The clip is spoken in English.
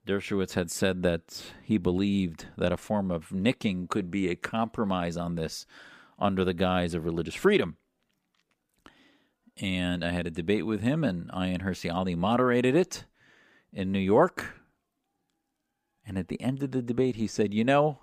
Dershowitz had said that he believed that a form of nicking could be a compromise on this under the guise of religious freedom. And I had a debate with him, and I and Hersey Ali moderated it in New York. And at the end of the debate, he said, You know,